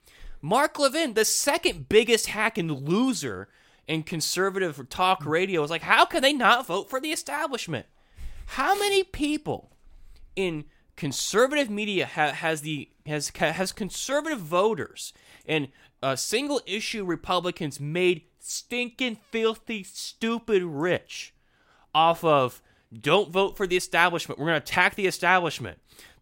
mark levin the second biggest hack and loser in conservative talk radio was like how can they not vote for the establishment how many people in conservative media ha- has the has has conservative voters and a uh, single issue republicans made stinking filthy stupid rich off of don't vote for the establishment we're going to attack the establishment